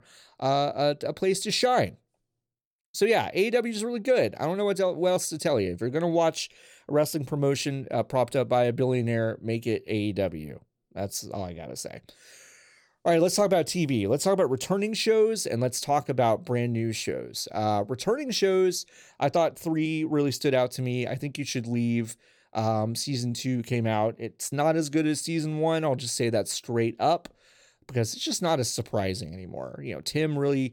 uh, a a place to shine. So yeah, AEW is really good. I don't know what, to, what else to tell you. If you're gonna watch a wrestling promotion uh, propped up by a billionaire, make it AEW. That's all I gotta say. All right, let's talk about TV. Let's talk about returning shows and let's talk about brand new shows. Uh, returning shows, I thought three really stood out to me. I think you should leave. Um, season two came out. It's not as good as season one. I'll just say that straight up because it's just not as surprising anymore. You know, Tim really